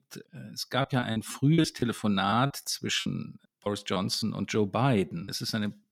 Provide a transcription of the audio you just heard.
Es gab ja ein frühes Telefonat zwischen. Boris Johnson und Joe Biden. Es ist eine